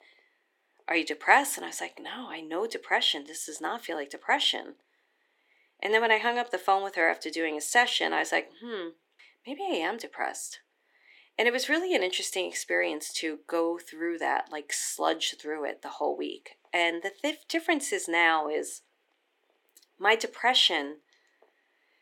are you depressed and i was like no i know depression this does not feel like depression and then when i hung up the phone with her after doing a session i was like hmm maybe i am depressed and it was really an interesting experience to go through that like sludge through it the whole week and the th- difference is now is my depression